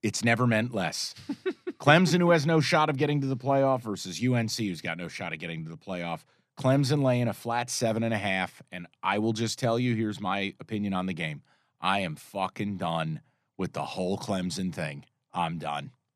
It's never meant less. Clemson, who has no shot of getting to the playoff versus UNC, who's got no shot of getting to the playoff. Clemson laying a flat seven and a half. And I will just tell you here's my opinion on the game. I am fucking done with the whole Clemson thing. I'm done.